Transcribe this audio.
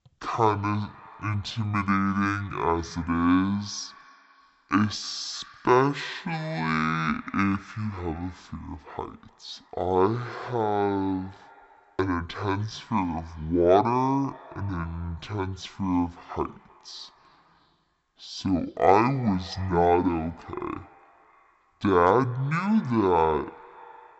kind of intimidating as it is. Especially if you have a fear of heights. I have an intense fear of water and an intense fear of heights, so I was not okay. Dad knew that